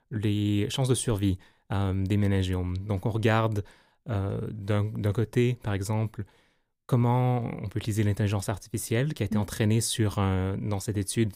les chances de survie euh, des méningiomes Donc on regarde euh, d'un, d'un côté, par exemple, comment on peut utiliser l'intelligence artificielle qui a été entraînée sur un, dans cette étude